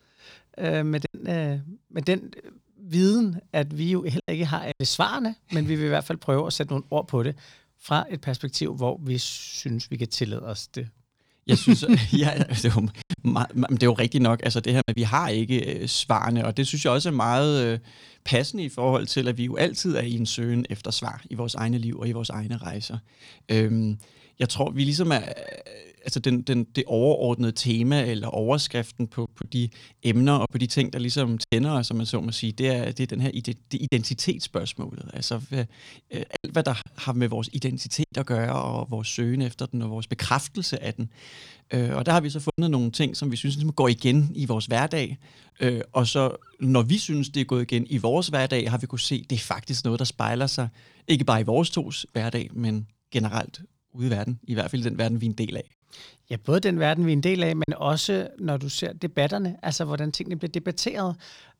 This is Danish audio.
med den, øh, med den øh, viden, at vi jo heller ikke har alle svarene, men vi vil i hvert fald prøve at sætte nogle ord på det, fra et perspektiv, hvor vi synes, vi kan tillade os det. Jeg synes, ja, det er jo rigtigt nok, altså det her med, at vi har ikke øh, svarene, og det synes jeg også er meget øh, passende i forhold til, at vi jo altid er i en søgen efter svar, i vores egne liv og i vores egne rejser. Øhm, jeg tror, vi ligesom er... Øh, Altså den, den det overordnede tema eller overskriften på på de emner og på de ting der ligesom tænder som man så må sige, det er det er den her ide, det identitetsspørgsmålet. Altså øh, alt hvad der har med vores identitet at gøre og vores søgen efter den og vores bekræftelse af den. Øh, og der har vi så fundet nogle ting, som vi synes det går igen i vores hverdag. Øh, og så når vi synes det er gået igen i vores hverdag, har vi kunne se, at det er faktisk noget der spejler sig ikke bare i vores tos hverdag, men generelt ude i verden i hvert fald i den verden vi er en del af. Ja, både den verden, vi er en del af, men også, når du ser debatterne, altså hvordan tingene bliver debatteret,